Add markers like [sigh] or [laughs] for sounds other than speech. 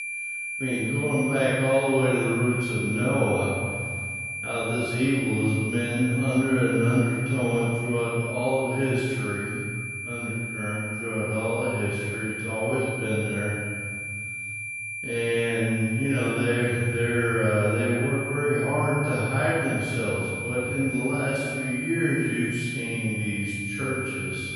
[laughs] I mean, going back all the way to the roots of Noah, how this evil has been under an undertone throughout all of history, undercurrent throughout all of history. It's always been there. And you know they they uh, they work very hard to hide themselves. But in the last few years, you've seen these churches,